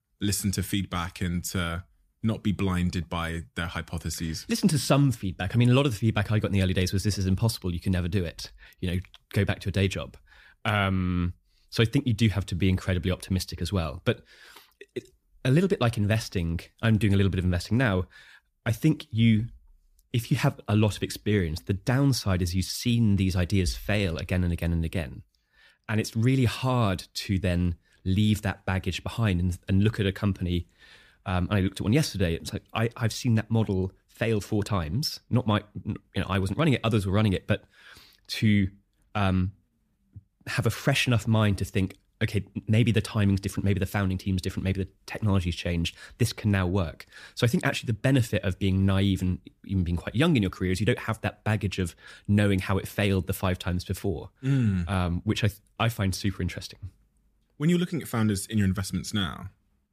listen to feedback and to not be blinded by their hypotheses. Listen to some feedback. I mean, a lot of the feedback I got in the early days was this is impossible. You can never do it. You know, go back to a day job. Um so i think you do have to be incredibly optimistic as well but a little bit like investing i'm doing a little bit of investing now i think you if you have a lot of experience the downside is you've seen these ideas fail again and again and again and it's really hard to then leave that baggage behind and, and look at a company um, and i looked at one yesterday it's like I, i've seen that model fail four times not my you know i wasn't running it others were running it but to um, have a fresh enough mind to think okay maybe the timing's different maybe the founding team's different maybe the technology's changed this can now work so i think actually the benefit of being naive and even being quite young in your career is you don't have that baggage of knowing how it failed the five times before mm. um, which I, th- I find super interesting when you're looking at founders in your investments now